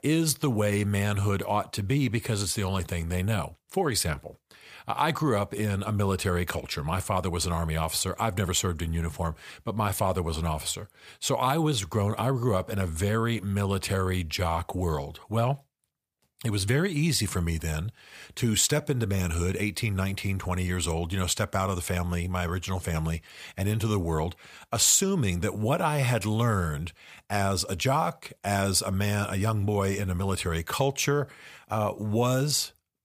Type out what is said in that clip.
is the way manhood ought to be because it's the only thing they know for example i grew up in a military culture my father was an army officer i've never served in uniform but my father was an officer so i was grown i grew up in a very military jock world well it was very easy for me then to step into manhood 18 19 20 years old you know step out of the family my original family and into the world assuming that what i had learned as a jock as a man a young boy in a military culture uh, was